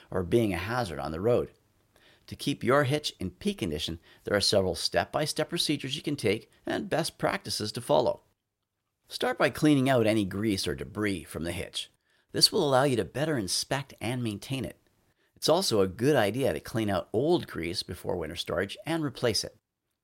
or being a hazard on the road to keep your hitch in peak condition there are several step by step procedures you can take and best practices to follow start by cleaning out any grease or debris from the hitch this will allow you to better inspect and maintain it. It's also a good idea to clean out old grease before winter storage and replace it.